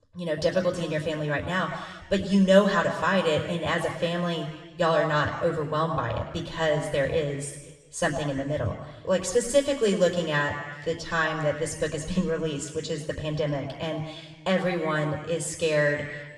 you know, difficulty in your family right now, but you know how to fight it and as a family y'all are not overwhelmed by it because there is something in the middle. Like specifically looking at the time that this book is being released, which is the pandemic, and everyone is scared